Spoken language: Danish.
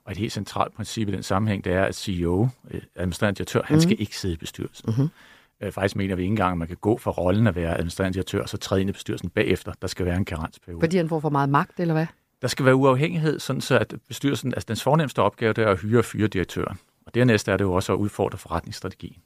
Og et helt centralt princip i den sammenhæng, det er, at CEO, administrerende direktør, han mm. skal ikke sidde i bestyrelsen. Mm-hmm. faktisk mener vi ikke engang, at man kan gå fra rollen at være administrerende direktør, og så træde ind i bestyrelsen bagefter. Der skal være en karantensperiode. Fordi han får for meget magt, eller hvad? Der skal være uafhængighed, sådan så at bestyrelsen, altså dens fornemmeste opgave, det er at hyre og fyre direktøren. Og dernæst er det jo også at udfordre forretningsstrategien.